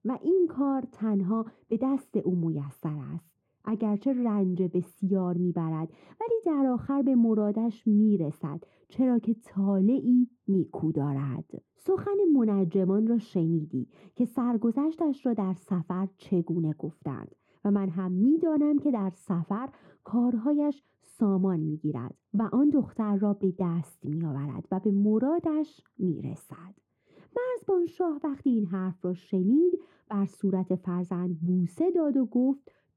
و این کار تنها به دست او میسر است اگرچه رنج بسیار میبرد ولی در آخر به مرادش میرسد چرا که طالعی نیکو دارد سخن منجمان را شنیدی که سرگذشتش را در سفر چگونه گفتند و من هم میدانم که در سفر کارهایش سامان میگیرد و آن دختر را به دست میآورد و به مرادش میرسد مرزبان شاه وقتی این حرف را شنید بر صورت فرزند بوسه داد و گفت